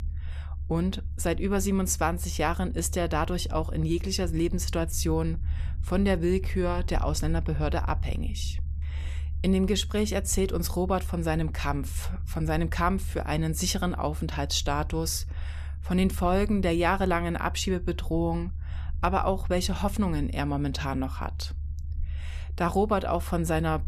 Und seit über 27 Jahren ist er dadurch auch in jeglicher Lebenssituation von der Willkür der Ausländerbehörde abhängig. In dem Gespräch erzählt uns Robert von seinem Kampf, von seinem Kampf für einen sicheren Aufenthaltsstatus, von den Folgen der jahrelangen Abschiebebedrohung, aber auch welche Hoffnungen er momentan noch hat. Da Robert auch von seiner